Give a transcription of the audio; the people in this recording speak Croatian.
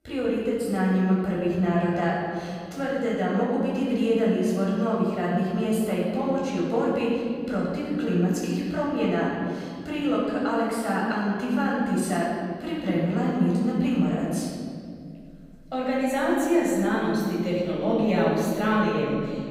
prioritet znanjima prvih naroda. Tvrde da mogu biti vrijedan izvor novih radnih mjesta i pomoći u borbi protiv klimatskih promjena. Prilog Aleksa Antifantisa pripremila je Mirna Primorac. Organizacija znanosti i tehnologija Australije